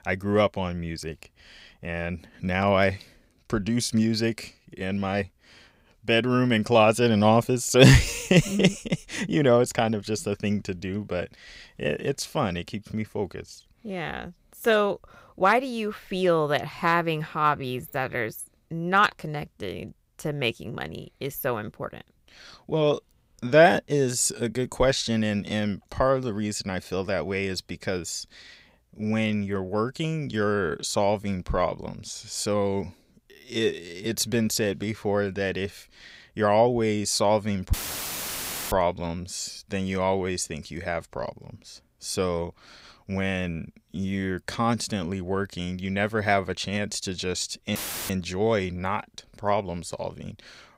I grew up on music, and now I produce music in my bedroom and closet and office. you know, it's kind of just a thing to do, but it, it's fun. It keeps me focused. Yeah. So, why do you feel that having hobbies that are not connected to making money is so important? Well, that is a good question. And, and part of the reason I feel that way is because when you're working, you're solving problems. So it, it's been said before that if you're always solving problems, then you always think you have problems. So when you're constantly working, you never have a chance to just enjoy not problem solving.